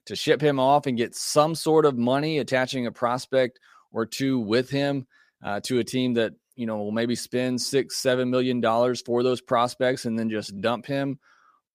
to ship him off and get some sort of money attaching a prospect or two with him uh, to a team that you know, will maybe spend 6-7 million dollars for those prospects and then just dump him.